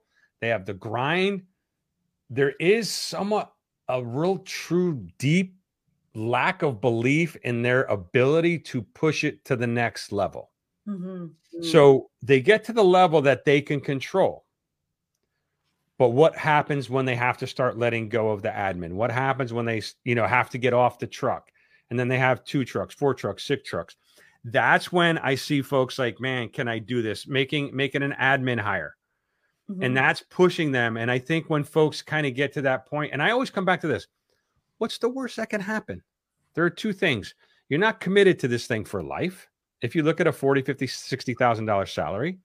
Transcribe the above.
they have the grind, there is somewhat a real true, deep lack of belief in their ability to push it to the next level. Mm-hmm. So, they get to the level that they can control. But what happens when they have to start letting go of the admin? What happens when they you know, have to get off the truck? And then they have two trucks, four trucks, six trucks. That's when I see folks like, man, can I do this? Making, making an admin hire. Mm-hmm. And that's pushing them. And I think when folks kind of get to that point, and I always come back to this what's the worst that can happen? There are two things. You're not committed to this thing for life. If you look at a 40 dollars dollars $60,000 salary,